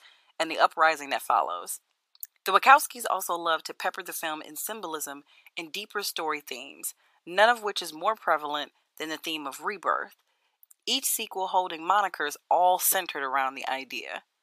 and the uprising that follows. The Wachowskis also love to pepper the film in symbolism and deeper story themes, none of which is more prevalent than the theme of rebirth each sequel holding monikers all centered around the idea